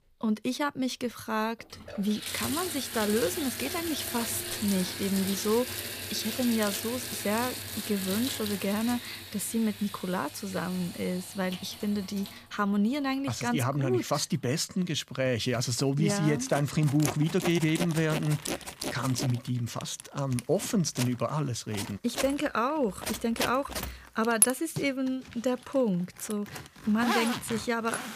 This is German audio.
Und ich habe mich gefragt, wie kann man sich da lösen? Es geht eigentlich fast nicht. Eben wieso? Ich hätte mir ja so sehr gewünscht oder gerne, dass sie mit Nicolas zusammen ist, weil ich finde, die harmonieren eigentlich also ganz die gut. Sie haben ja nicht fast die besten Gespräche. Also so, wie ja. sie jetzt ein Buch wiedergegeben werden kann sie mit ihm fast am ähm, offensten über alles reden ich denke auch ich denke auch aber das ist eben der punkt so man denkt sich ja aber